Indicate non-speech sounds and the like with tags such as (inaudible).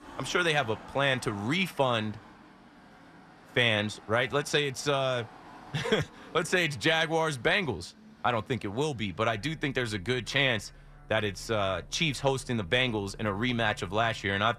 i'm sure they have a plan to refund fans right let's say it's uh (laughs) let's say it's jaguars bengals i don't think it will be but i do think there's a good chance that it's uh, chiefs hosting the bengals in a rematch of last year and i've